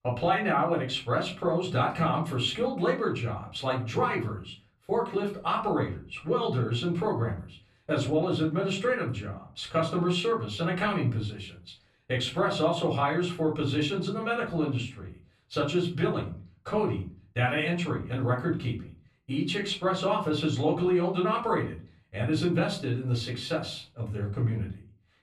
Apply now at ExpressPros.com for skilled labor jobs like drivers, forklift operators, welders, and programmers, as well as administrative jobs, customer service, and accounting positions. Express also hires for positions in the medical industry, such as billing, coding, data entry, and record keeping. Each Express office is locally owned and operated and is invested in the success of their community.